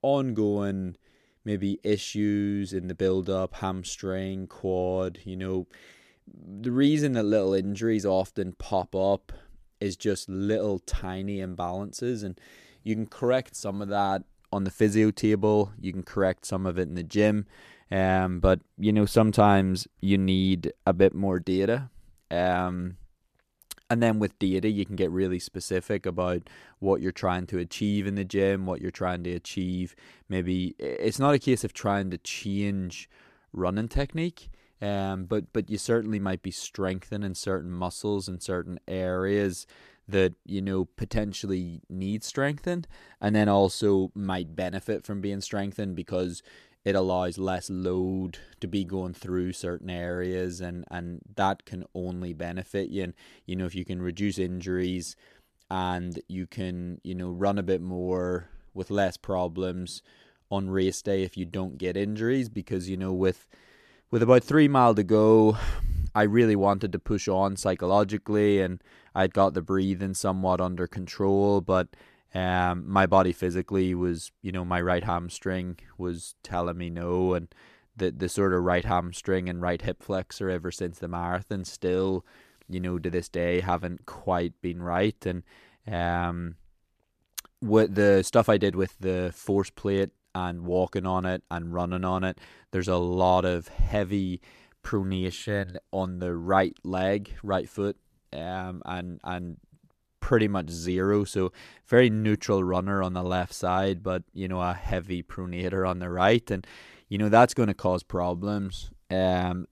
ongoing maybe issues in the build up hamstring quad you know the reason that little injuries often pop up is just little tiny imbalances and you can correct some of that on the physio table you can correct some of it in the gym um but you know sometimes you need a bit more data um and then with data, you can get really specific about what you're trying to achieve in the gym, what you're trying to achieve. Maybe it's not a case of trying to change running technique, um, But but you certainly might be strengthening certain muscles in certain areas that you know potentially need strengthened, and then also might benefit from being strengthened because. It allows less load to be going through certain areas, and and that can only benefit you. And you know, if you can reduce injuries, and you can you know run a bit more with less problems on race day, if you don't get injuries, because you know with with about three mile to go, I really wanted to push on psychologically, and I'd got the breathing somewhat under control, but. Um, my body physically was, you know, my right hamstring was telling me no, and the the sort of right hamstring and right hip flexor ever since the marathon still, you know, to this day haven't quite been right, and um, what the stuff I did with the force plate and walking on it and running on it, there's a lot of heavy pronation on the right leg, right foot, um, and and pretty much zero. So very neutral runner on the left side, but you know, a heavy pronator on the right. And you know that's going to cause problems. Um,